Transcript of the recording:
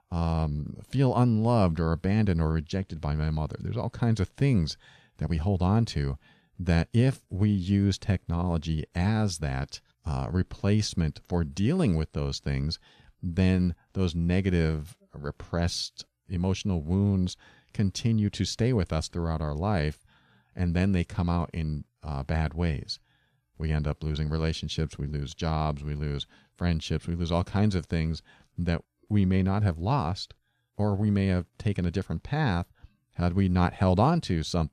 um, feel unloved or abandoned or rejected by my mother. There's all kinds of things that we hold on to that if we use technology as that, uh, replacement for dealing with those things, then those negative, repressed emotional wounds continue to stay with us throughout our life. And then they come out in uh, bad ways. We end up losing relationships. We lose jobs. We lose friendships. We lose all kinds of things that we may not have lost, or we may have taken a different path had we not held on to